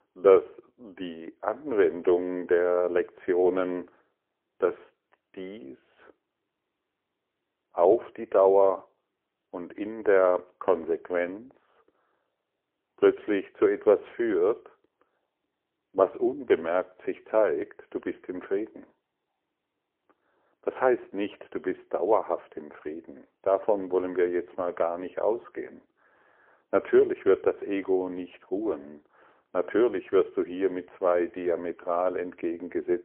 dass die Anwendung der Lektionen, dass dies auf die Dauer und in der Konsequenz plötzlich zu etwas führt, was unbemerkt sich zeigt, du bist im Frieden. Das heißt nicht, du bist dauerhaft im Frieden, davon wollen wir jetzt mal gar nicht ausgehen. Natürlich wird das Ego nicht ruhen. Natürlich wirst du hier mit zwei diametral